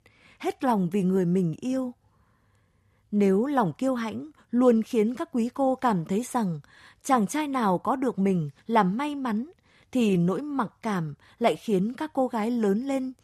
hết lòng vì người mình yêu nếu lòng kiêu hãnh luôn khiến các quý cô cảm thấy rằng chàng trai nào có được mình là may mắn thì nỗi mặc cảm lại khiến các cô gái lớn lên